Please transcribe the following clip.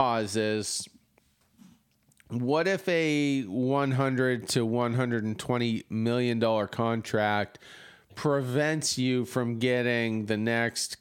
is what if a 100 to 120 million dollar contract prevents you from getting the next